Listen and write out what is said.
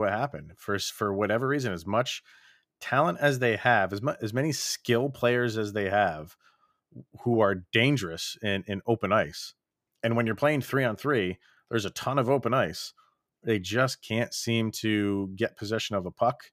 happened. For for whatever reason, as much talent as they have, as much as many skill players as they have. Who are dangerous in in open ice, and when you're playing three on three, there's a ton of open ice. They just can't seem to get possession of a puck,